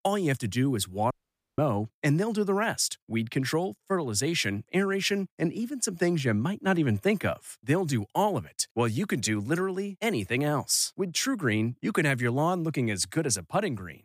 All you have to do is water mow, and they'll do the rest: weed control, fertilization, aeration, and even some things you might not even think of. They'll do all of it, while well, you can do literally anything else. With True Green, you can have your lawn looking as good as a putting green.